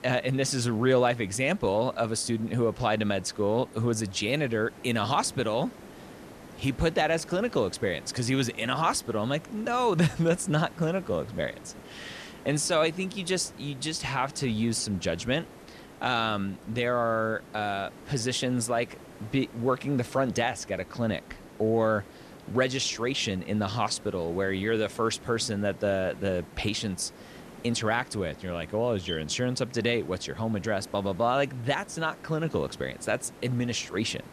and this is a real life example of a student who applied to med school who was a janitor in a hospital he put that as clinical experience because he was in a hospital i'm like no that's not clinical experience and so i think you just you just have to use some judgment um there are uh positions like be working the front desk at a clinic or registration in the hospital where you're the first person that the the patients interact with and you're like oh is your insurance up to date what's your home address blah blah blah like that's not clinical experience that's administration